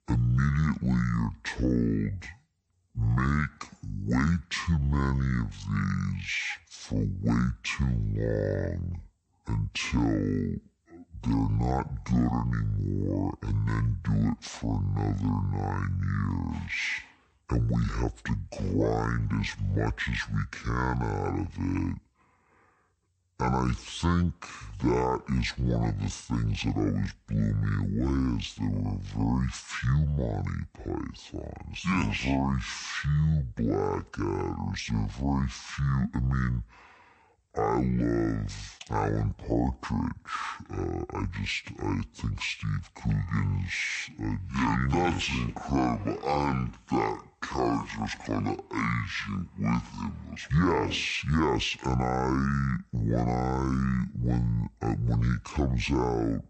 immediately you're told make way too many of these for way too long until they're not good anymore and then do it for another nine years and we have to grind as much as we can out of it and i think that is one of the things that always blew me away is there were very few money pythons yes. there were very few black adders there were very few i mean I love Alan Partridge. Uh, I just I think Steve Coogan's a yeah, genius. that's incredible. And that character is kind of aging with him as yes, well. Yes, yes. And I when I when when he comes out